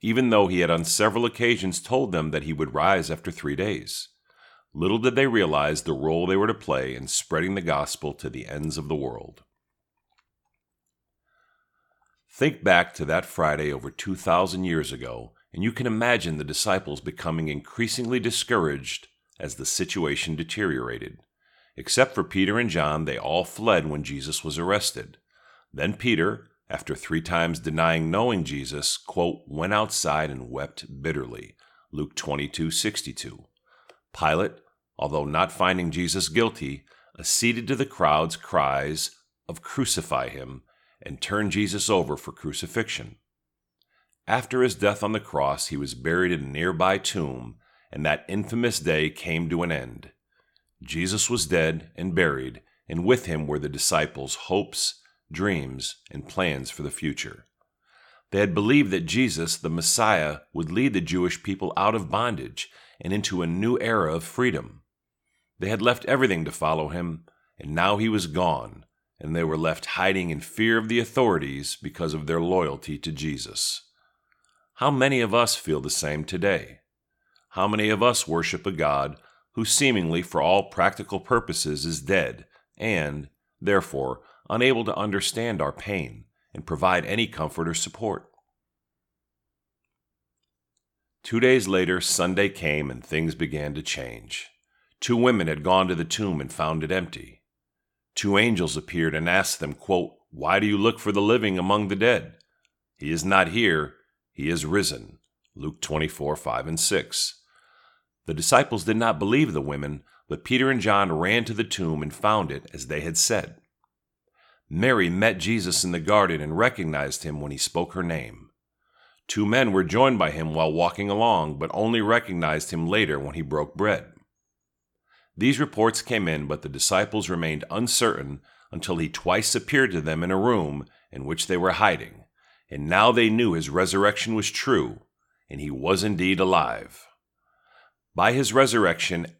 even though he had on several occasions told them that he would rise after three days. Little did they realize the role they were to play in spreading the gospel to the ends of the world. Think back to that Friday over 2,000 years ago, and you can imagine the disciples becoming increasingly discouraged as the situation deteriorated except for peter and john they all fled when jesus was arrested then peter after three times denying knowing jesus quote went outside and wept bitterly luke 22:62 pilate although not finding jesus guilty acceded to the crowds cries of crucify him and turned jesus over for crucifixion after his death on the cross he was buried in a nearby tomb and that infamous day came to an end Jesus was dead and buried, and with him were the disciples' hopes, dreams, and plans for the future. They had believed that Jesus, the Messiah, would lead the Jewish people out of bondage and into a new era of freedom. They had left everything to follow him, and now he was gone, and they were left hiding in fear of the authorities because of their loyalty to Jesus. How many of us feel the same today? How many of us worship a God who seemingly, for all practical purposes, is dead and, therefore, unable to understand our pain and provide any comfort or support. Two days later, Sunday came and things began to change. Two women had gone to the tomb and found it empty. Two angels appeared and asked them, quote, Why do you look for the living among the dead? He is not here, he is risen. Luke 24, 5 and 6. The disciples did not believe the women, but Peter and John ran to the tomb and found it as they had said. Mary met Jesus in the garden and recognized him when he spoke her name. Two men were joined by him while walking along, but only recognized him later when he broke bread. These reports came in, but the disciples remained uncertain until he twice appeared to them in a room in which they were hiding, and now they knew his resurrection was true, and he was indeed alive. By his resurrection,